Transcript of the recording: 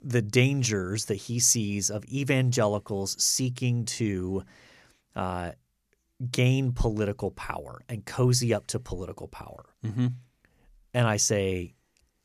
the dangers that he sees of evangelicals seeking to uh, gain political power and cozy up to political power. Mm-hmm. And I say,